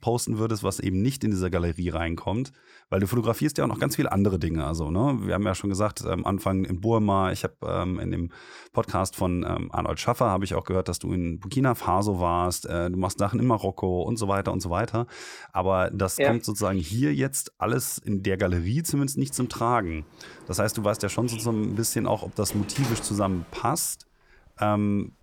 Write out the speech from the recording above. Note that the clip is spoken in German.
posten würdest, was eben nicht in dieser Galerie reinkommt, weil du fotografierst ja auch noch ganz viele andere Dinge. Also, ne? wir haben ja schon gesagt, am Anfang in Burma, ich habe ähm, in dem Podcast von ähm, Arnold Schaffer habe ich auch gehört, dass du in Burkina Faso warst, äh, du machst Sachen in Marokko und so weiter und so weiter. Aber das ja. kommt sozusagen hier jetzt alles in der Galerie zumindest nicht zum Tragen. Das heißt, du weißt ja schon so ein bisschen auch, ob das motivisch zusammenpasst. Ähm,